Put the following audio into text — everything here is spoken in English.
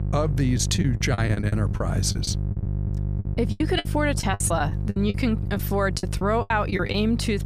of these two giant enterprises. If you can afford a Tesla, then you can afford to throw out your AIM